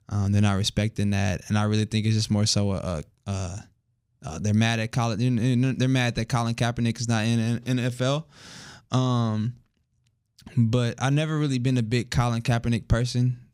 um, they're not respecting that and I really think it's just more so a, a, uh, uh, they're mad at Colin they're mad that Colin Kaepernick is not in the NFL um, but I've never really been a big Colin Kaepernick person